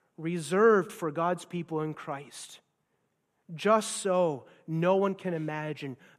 reserved for God's people in Christ, just so no one can imagine